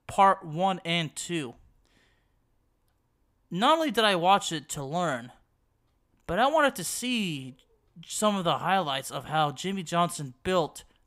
part 1 and 2. Not only did I watch it to learn, but I wanted to see some of the highlights of how Jimmy Johnson built